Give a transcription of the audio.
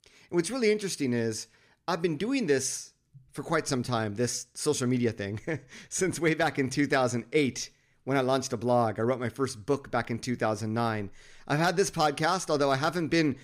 And what's really interesting is I've been doing this for quite some time, this social media thing, since way back in 2008. When I launched a blog, I wrote my first book back in 2009. I've had this podcast although I haven't been